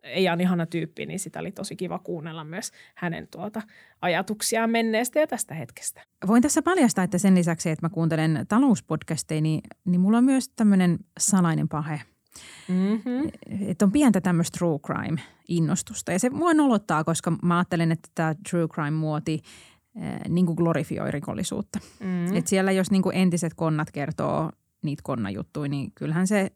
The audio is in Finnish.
ei on ihana tyyppi, niin sitä oli tosi kiva kuunnella myös hänen ajatuksiaan menneestä ja tästä hetkestä. Voin tässä paljastaa, että sen lisäksi, että mä kuuntelen talouspodcasteja, niin, niin mulla on myös tämmöinen salainen pahe. Mm-hmm. Että on pientä tämmöistä true crime-innostusta. Ja se mua nolottaa, koska mä ajattelen, että tämä true crime-muoti niin glorifioi rikollisuutta. Mm-hmm. Et siellä jos niin entiset konnat kertoo, Niitä konnajuttuja, niin kyllähän se